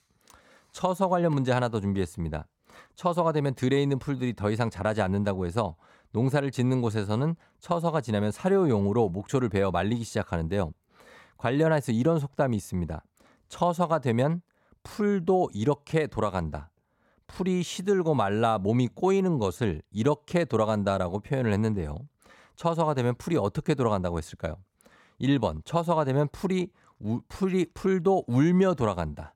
처서 관련 문제 하나 더 준비했습니다. 처서가 되면 들에 있는 풀들이 더 이상 자라지 않는다고 해서 농사를 짓는 곳에서는 처서가 지나면 사료용으로 목초를 베어 말리기 시작하는데요. 관련해서 이런 속담이 있습니다. 처서가 되면 풀도 이렇게 돌아간다. 풀이 시들고 말라 몸이 꼬이는 것을 이렇게 돌아간다라고 표현을 했는데요. 처서가 되면 풀이 어떻게 돌아간다고 했을까요? 1번. 처서가 되면 풀이 우, 풀이 풀도 울며 돌아간다.